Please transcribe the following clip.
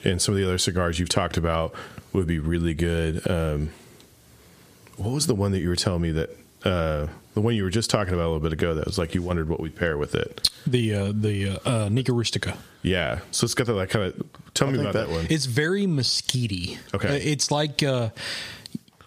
and some of the other cigars you've talked about. Would be really good. Um, what was the one that you were telling me that uh, the one you were just talking about a little bit ago? That was like you wondered what we pair with it. The uh, the uh, Nikaristika. Yeah, so it's got that like, kind of. Tell I me about that. that one. It's very mesquite Okay, it's like